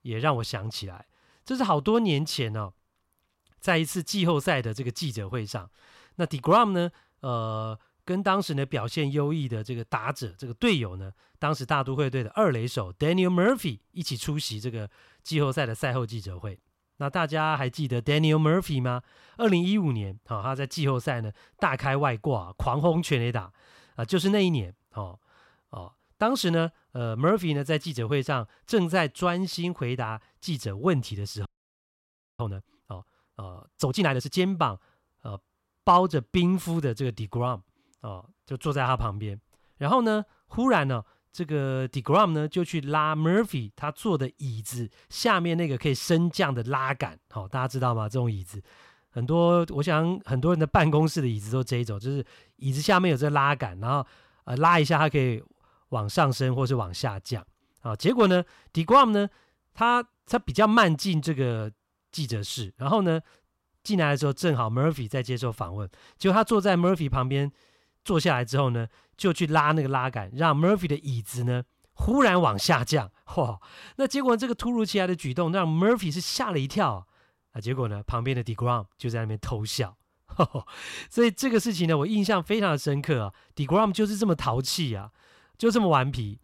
也让我想起来，这是好多年前哦，在一次季后赛的这个记者会上，那 d e g r u m 呢？呃，跟当时呢表现优异的这个打者，这个队友呢，当时大都会队的二垒手 Daniel Murphy 一起出席这个季后赛的赛后记者会。那大家还记得 Daniel Murphy 吗？二零一五年，哈、哦，他在季后赛呢大开外挂，狂轰全垒打啊、呃，就是那一年，哦哦，当时呢，呃，Murphy 呢在记者会上正在专心回答记者问题的时候呢，哦呃，走进来的是肩膀。包着冰敷的这个 d i g r a m 哦，就坐在他旁边。然后呢，忽然呢、哦，这个 d i g r a m 呢就去拉 Murphy 他坐的椅子下面那个可以升降的拉杆。哦，大家知道吗？这种椅子很多，我想很多人的办公室的椅子都这一种，就是椅子下面有这拉杆，然后呃拉一下它可以往上升或是往下降。好、哦，结果呢 d i g r a m 呢，他他比较慢进这个记者室，然后呢。进来的时候正好 Murphy 在接受访问，结果他坐在 Murphy 旁边坐下来之后呢，就去拉那个拉杆，让 Murphy 的椅子呢忽然往下降。嚯！那结果这个突如其来的举动让 Murphy 是吓了一跳啊。结果呢，旁边的 d i g r a m 就在那边偷笑呵呵。所以这个事情呢，我印象非常的深刻啊。d i g r a m 就是这么淘气啊，就这么顽皮